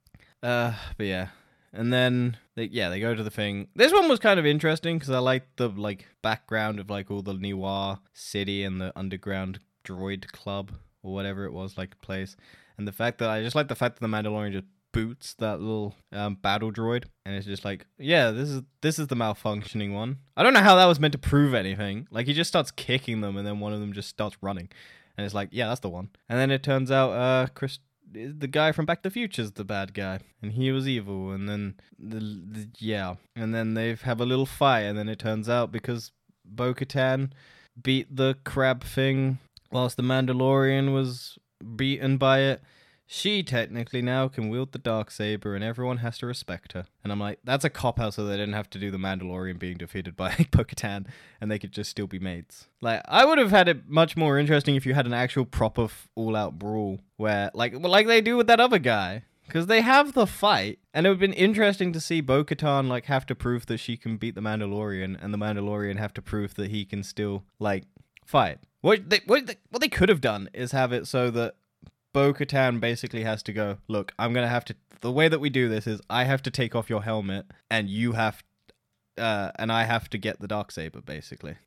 but yeah, and then they, yeah, they go to the thing. This one was kind of interesting because I like the like background of like all the noir City and the underground droid club. Or whatever it was, like place, and the fact that I just like the fact that the Mandalorian just boots that little um, battle droid, and it's just like, yeah, this is this is the malfunctioning one. I don't know how that was meant to prove anything. Like he just starts kicking them, and then one of them just starts running, and it's like, yeah, that's the one. And then it turns out, uh, Chris, the guy from Back to the Future is the bad guy, and he was evil. And then the, the yeah, and then they have a little fight, and then it turns out because Bo-Katan beat the crab thing. Whilst the Mandalorian was beaten by it, she technically now can wield the dark saber, and everyone has to respect her. And I'm like, that's a cop out so they didn't have to do the Mandalorian being defeated by like, Bo-Katan and they could just still be mates. Like, I would have had it much more interesting if you had an actual proper f- all-out brawl where, like, well, like they do with that other guy because they have the fight and it would have been interesting to see bo like have to prove that she can beat the Mandalorian and the Mandalorian have to prove that he can still, like, Fight. What they, what they what they could have done is have it so that Bo Katan basically has to go, look, I'm gonna have to the way that we do this is I have to take off your helmet and you have uh and I have to get the dark saber. basically.